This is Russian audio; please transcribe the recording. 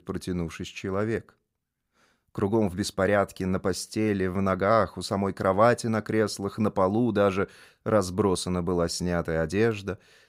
протянувшись человек. Кругом в беспорядке, на постели, в ногах, у самой кровати на креслах, на полу даже разбросана была снятая одежда,